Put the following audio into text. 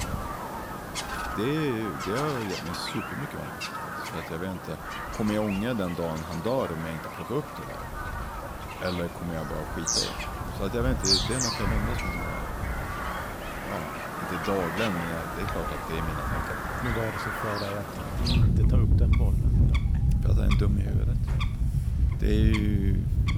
Det, det har gett mig super mycket ångest faktiskt. För att jag vet inte, kommer jag ånga den dagen han dör om jag inte plockar upp det där? Eller kommer jag bara skita i det? Så att jag vet inte, det är något jag våndas med. Jag, ja, inte dagligen, men jag, det är klart att det är mina tankar. Men vad är det som får dig att, att inte ta upp den bollen då? För att han är dum i huvudet. Mm. det är ju